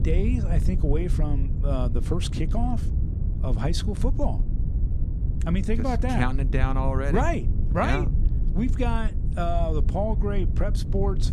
days, I think, away from uh, the first kickoff of high school football. I mean, think Just about that. Counting it down already. Right, right. Yeah. We've got uh, the Paul Gray Prep Sports